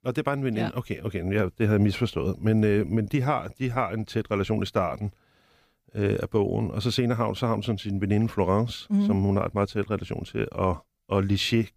Og oh, det er bare en veninde? Yeah. Okay, okay. Ja, det havde jeg misforstået. Men, øh, men de, har, de har en tæt relation i starten øh, af bogen. Og så senere har hun, så har hun sådan sin veninde Florence, mm-hmm. som hun har et meget tæt relation til, og, og Liché,